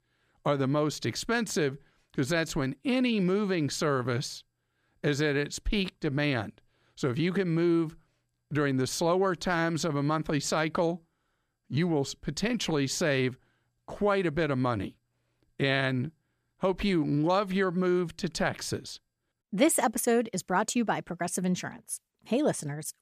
are the most expensive because that's when any moving service is at its peak demand. So if you can move. During the slower times of a monthly cycle, you will potentially save quite a bit of money. And hope you love your move to Texas. This episode is brought to you by Progressive Insurance. Hey, listeners,